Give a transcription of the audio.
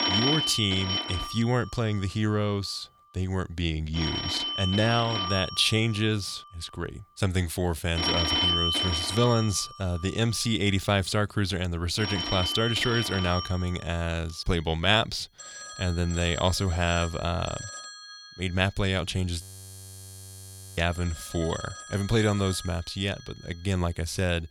your team, if you weren't playing the heroes, they weren't being used, and now that changes is great. Something for fans of heroes versus villains. Uh, the MC eighty five Star Cruiser and the Resurgent class Star Destroyers are now coming as playable maps, and then they also have uh, made map layout changes Yavin Four. I haven't played on those maps yet, but again, like I said,